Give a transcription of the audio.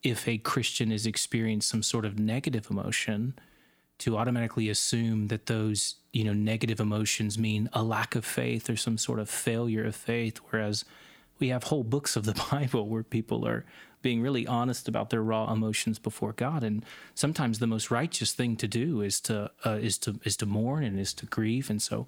if a christian has experienced some sort of negative emotion to automatically assume that those you know negative emotions mean a lack of faith or some sort of failure of faith whereas we have whole books of the bible where people are being really honest about their raw emotions before God. And sometimes the most righteous thing to do is to uh, is to is to mourn and is to grieve. And so